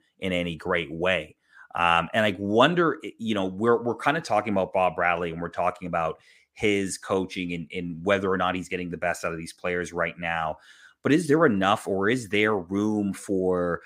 in any great way. Um, and I wonder, you know, we're we're kind of talking about Bob Bradley and we're talking about his coaching and, and whether or not he's getting the best out of these players right now. But is there enough, or is there room for